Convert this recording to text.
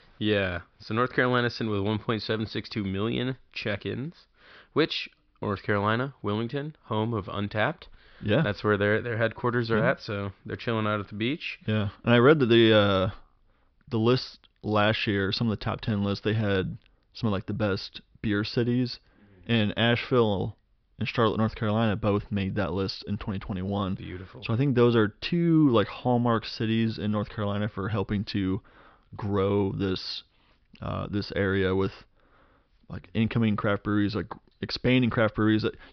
Yeah. So North Carolina sent with one point seven six two million check ins, which North Carolina, Wilmington, home of Untapped. Yeah. That's where their their headquarters are yeah. at. So they're chilling out at the beach. Yeah. And I read that the uh, the list last year, some of the top ten lists, they had some of like the best beer cities and Asheville. And Charlotte, North Carolina, both made that list in 2021. Beautiful. So I think those are two like hallmark cities in North Carolina for helping to grow this uh, this area with like incoming craft breweries, like expanding craft breweries. That,